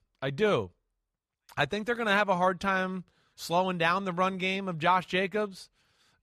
i do i think they're going to have a hard time slowing down the run game of josh jacobs